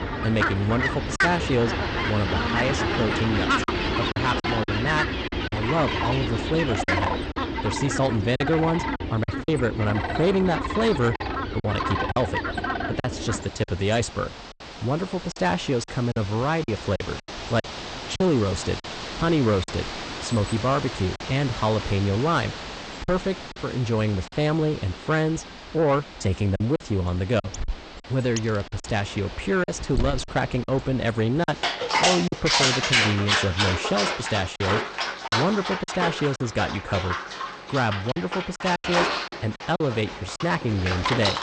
and making wonderful pistachios one of the highest protein nuts. But perhaps more than that, I love all of the flavors they have. Their sea salt and vinegar ones are my favorite when I'm craving that flavor, but want to keep it healthy. But that's just the tip of the iceberg. Wonderful pistachios come in a variety of flavors. Like chili roasted, honey roasted, smoky barbecue, and jalapeno lime, perfect for enjoying with family and friends or taking them with you on the go. Whether you're a pistachio purist who loves cracking open every nut or you prefer the convenience of no shells pistachios, Wonderful Pistachios has got you covered. Grab Wonderful Pistachios and elevate your snacking game today.